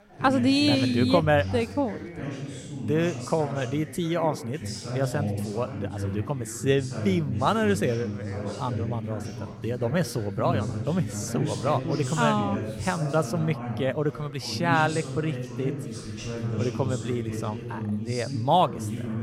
Alltså, det är Nej, men du kommer, jättekult. Du kommer, Det är tio avsnitt. Vi har sett två. Alltså, du kommer svimma när du ser de andra, andra avsnitten. Det, de är så bra, Jonna. De är så bra. Och det kommer ja. hända så mycket. Och det kommer bli kärlek på riktigt. Och det kommer bli liksom, äh, det är magister.